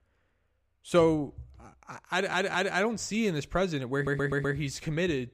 So I, I, I don't see in this president where he's committed